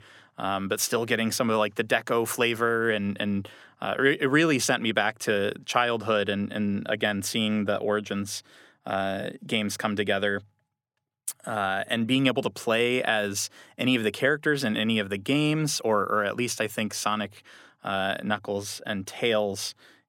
um, but still getting some of the, like the Deco flavor and, and uh, it really sent me back to childhood and, and again seeing the origins uh, games come together. Uh, and being able to play as any of the characters in any of the games or, or at least I think Sonic uh, knuckles and tails